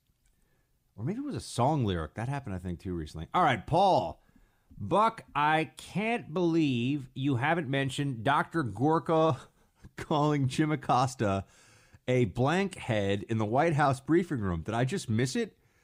or maybe it was a song lyric that happened i think too recently all right paul Buck, I can't believe you haven't mentioned Dr. Gorka calling Jim Acosta a blank head in the White House briefing room. Did I just miss it?